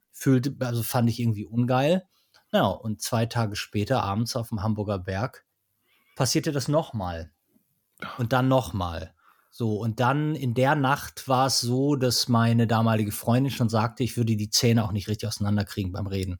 Fühlte, also fand ich irgendwie ungeil. Ja, und zwei Tage später, abends auf dem Hamburger Berg, passierte das nochmal. Und dann noch mal. So. Und dann in der Nacht war es so, dass meine damalige Freundin schon sagte, ich würde die Zähne auch nicht richtig auseinanderkriegen beim Reden.